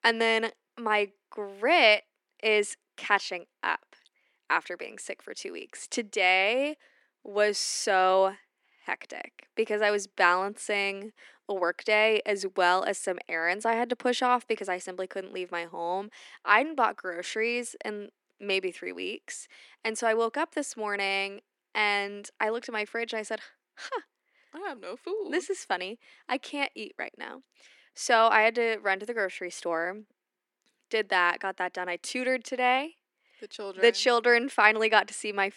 and then my grit is catching up after being sick for two weeks. Today was so hectic because I was balancing a workday as well as some errands I had to push off because I simply couldn't leave my home. I didn't bought groceries and. Maybe three weeks. And so I woke up this morning and I looked at my fridge and I said, Ha. Huh, I have no food. This is funny. I can't eat right now. So I had to run to the grocery store, did that, got that done. I tutored today. The children. The children finally got to see my